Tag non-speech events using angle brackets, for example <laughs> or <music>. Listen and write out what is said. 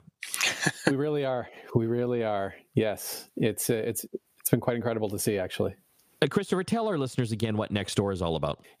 <laughs> we really are. We really are. Yes, it's uh, it's it's been quite incredible to see, actually christopher tell our listeners again what next door is all about